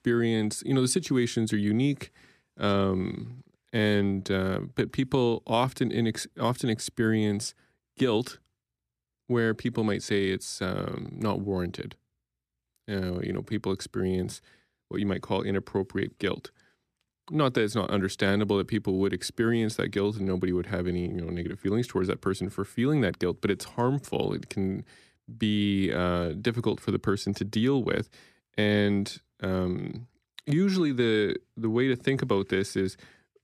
You know, the situations are unique, um, and uh, but people often in ex- often experience guilt where people might say it's um, not warranted you know, you know people experience what you might call inappropriate guilt not that it's not understandable that people would experience that guilt and nobody would have any you know negative feelings towards that person for feeling that guilt but it's harmful it can be uh, difficult for the person to deal with and um, usually the the way to think about this is uh,